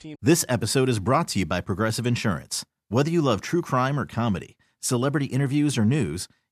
16- this episode is brought to you by Progressive Insurance. Whether you love true crime or comedy, celebrity interviews or news,